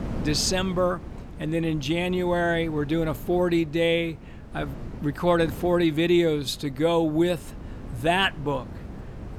December. And then in January, we're doing a 40 day, I've recorded 40 videos to go with that book.